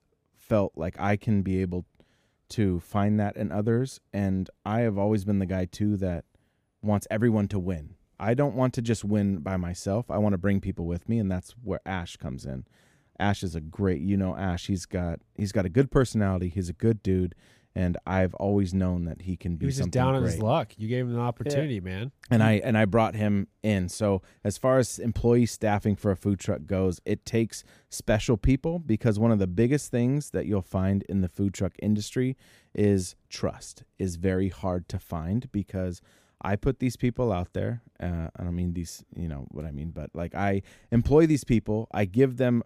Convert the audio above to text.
felt like I can be able to find that in others and I have always been the guy too that wants everyone to win. I don't want to just win by myself. I want to bring people with me and that's where Ash comes in. Ash is a great, you know, Ash, he's got he's got a good personality. He's a good dude and i've always known that he can be he was something just down great. on his luck you gave him an opportunity yeah. man and i and i brought him in so as far as employee staffing for a food truck goes it takes special people because one of the biggest things that you'll find in the food truck industry is trust is very hard to find because I put these people out there. Uh, I don't mean these, you know what I mean, but like I employ these people. I give them